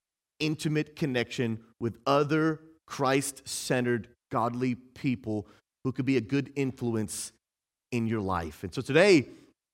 intimate connection with other christ-centered, godly people who could be a good influence in your life. and so today,